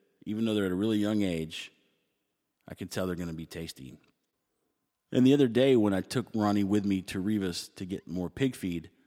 Even though they're at a really young age, I can tell they're going to be tasty. And the other day, when I took Ronnie with me to Rivas to get more pig feed,